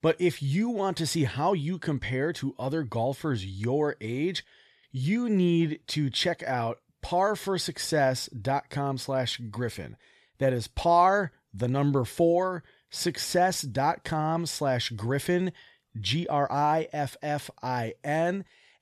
But if you want to see how you compare to other golfers your age, you need to check out parforsuccess.com/griffin. That is par the number 4 success.com/griffin, G R I F F I N,